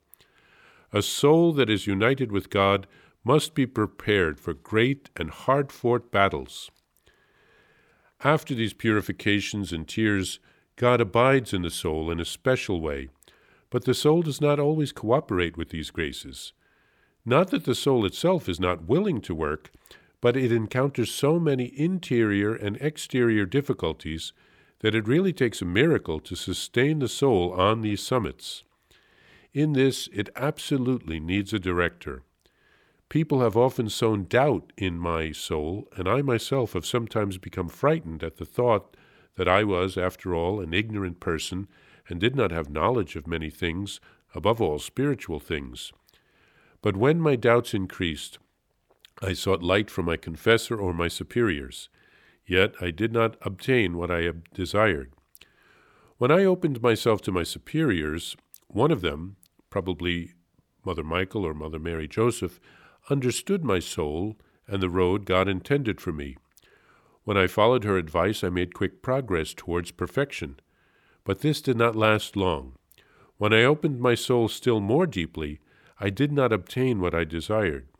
A soul that is united with God must be prepared for great and hard fought battles. After these purifications and tears, God abides in the soul in a special way, but the soul does not always cooperate with these graces. Not that the soul itself is not willing to work, but it encounters so many interior and exterior difficulties that it really takes a miracle to sustain the soul on these summits. In this it absolutely needs a director. People have often sown doubt in my soul, and I myself have sometimes become frightened at the thought that I was, after all, an ignorant person and did not have knowledge of many things, above all spiritual things. But when my doubts increased, I sought light from my confessor or my superiors, yet I did not obtain what I desired. When I opened myself to my superiors, one of them, probably Mother Michael or Mother Mary Joseph, understood my soul and the road God intended for me. When I followed her advice, I made quick progress towards perfection, but this did not last long. When I opened my soul still more deeply, I did not obtain what I desired.